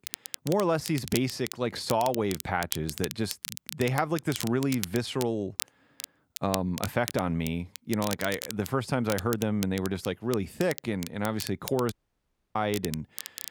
more or less these basic like saw wave patches that just they have like this really visceral um, effect on me you know like i the first times i heard them and they were just like really thick and, and obviously chorusy wide and